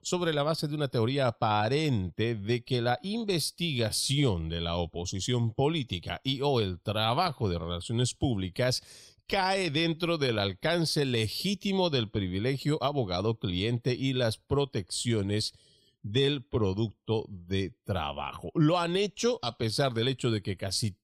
sobre la base de una teoría aparente de que la investigación de la oposición política y o el trabajo de relaciones públicas cae dentro del alcance legítimo del privilegio abogado cliente y las protecciones del producto de trabajo. Lo han hecho a pesar del hecho de que casi